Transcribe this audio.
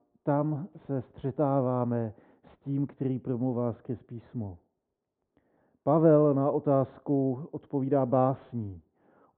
tam se střetáváme s tím, který promluvá z písmo. Pavel na otázku odpovídá básní,